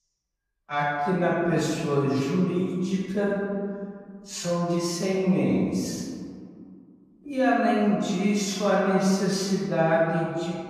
aqui na pessoa jurídica são de 100 meses. E além disso, a necessidade de